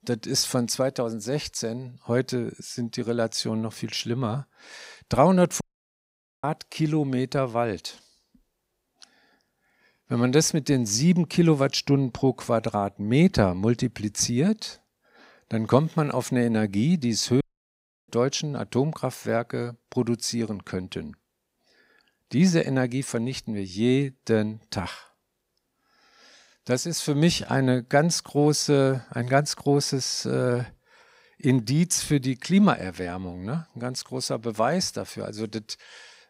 Das ist von 2016, heute sind die Relationen noch viel schlimmer, 350 Quadratkilometer Wald. Wenn man das mit den 7 Kilowattstunden pro Quadratmeter multipliziert, dann kommt man auf eine Energie, die es höher deutschen Atomkraftwerke produzieren könnten. Diese Energie vernichten wir jeden Tag. Das ist für mich eine ganz große, ein ganz großes äh, Indiz für die Klimaerwärmung, ne? ein ganz großer Beweis dafür. Also, dat,